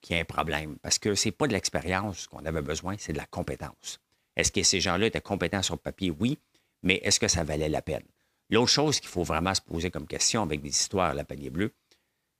qu'il y a un problème, parce que ce n'est pas de l'expérience qu'on avait besoin, c'est de la compétence. Est-ce que ces gens-là étaient compétents sur le papier? Oui, mais est-ce que ça valait la peine? L'autre chose qu'il faut vraiment se poser comme question avec des histoires, le panier bleu,